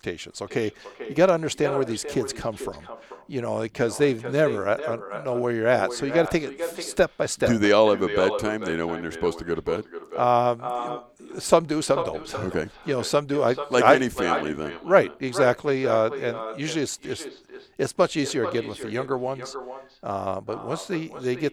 okay you got to understand where these kids come from you know because they've never uh, know where you're at so you got to take it step by step do they all have a bedtime they know when they're supposed to go to bed um, some do, some don't, Okay. you know, some do. I, like I, any family then. Right, exactly. Uh, and usually it's, it's, it's much easier again with the younger ones. Uh, but once they, they